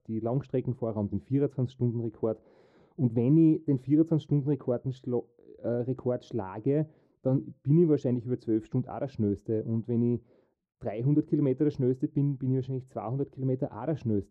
die Langstreckenfahrer haben den 24-Stunden-Rekord. Und wenn ich den 24-Stunden-Rekord äh, schlage, dann bin ich wahrscheinlich über 12 Stunden auch der Schnöste. Und wenn ich 300 Kilometer der Schnöste bin, bin ich wahrscheinlich 200 Kilometer auch der